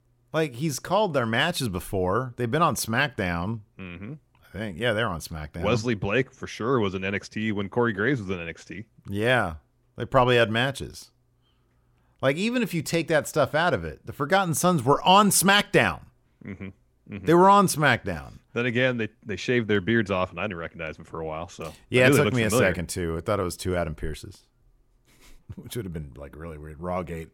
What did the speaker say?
Like, he's called their matches before. They've been on SmackDown. Mm-hmm. I think. Yeah, they're on SmackDown. Wesley Blake, for sure, was in NXT when Corey Graves was in NXT. Yeah. They probably had matches. Like, even if you take that stuff out of it, the Forgotten Sons were on SmackDown. Mm-hmm. Mm-hmm. They were on SmackDown. Then again, they, they shaved their beards off and I didn't recognize them for a while, so Yeah, really it took it me familiar. a second too. I thought it was two Adam Pierces. Which would have been like really weird. Rawgate.